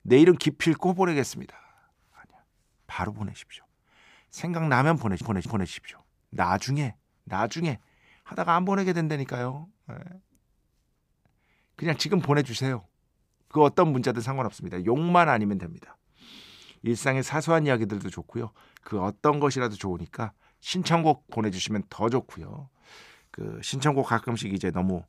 내일은 기필 읽고 보내겠습니다. 아니야. 바로 보내십시오. 생각나면 보내십시오. 나중에, 나중에. 하다가 안 보내게 된다니까요. 네. 그냥 지금 보내주세요. 그 어떤 문자든 상관없습니다. 욕만 아니면 됩니다. 일상의 사소한 이야기들도 좋고요. 그 어떤 것이라도 좋으니까 신청곡 보내주시면 더 좋고요. 그 신청곡 가끔씩 이제 너무